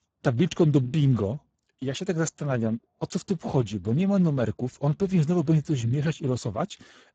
tabliczką do Bingo. Ja się tak zastanawiam, o co w tym chodzi, bo nie ma numerków, on pewnie znowu będzie coś mieszać i losować,